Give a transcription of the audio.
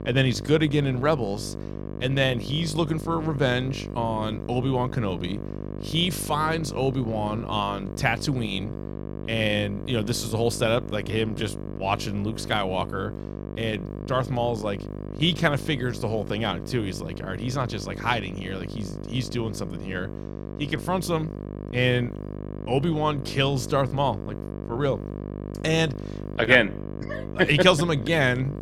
And then he's good again in Rebels. And then he's looking for revenge on Obi Wan Kenobi. He finds Obi Wan on Tatooine. And, you know, this is the whole setup, like him just watching Luke Skywalker. And Darth Maul's like, he kind of figures the whole thing out too. He's like, all right, he's not just like hiding here. Like he's he's doing something here. He confronts him and Obi-Wan kills Darth Maul, like for real. And again, he kills him again.